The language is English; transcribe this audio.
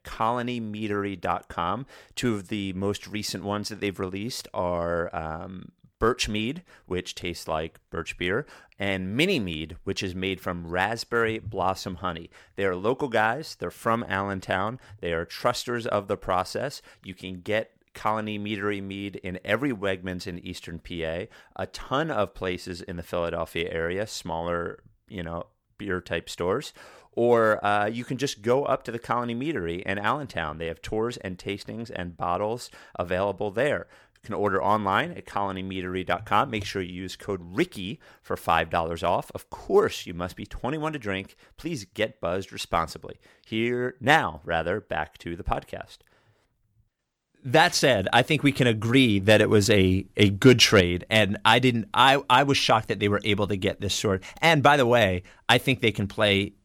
colonymeadery.com. Two of the most recent ones that they've released are um, birch mead, which tastes like birch beer, and mini mead, which is made from raspberry blossom honey. They're local guys, they're from Allentown, they are trusters of the process. You can get Colony Meadery Mead in every Wegmans in Eastern PA, a ton of places in the Philadelphia area, smaller you know beer type stores, or uh, you can just go up to the Colony Meadery in Allentown. They have tours and tastings and bottles available there. You can order online at colonymeadery.com. Make sure you use code Ricky for five dollars off. Of course, you must be twenty-one to drink. Please get buzzed responsibly. Here now, rather back to the podcast. That said, I think we can agree that it was a, a good trade and I didn't I, I was shocked that they were able to get this sword. And by the way, I think they can play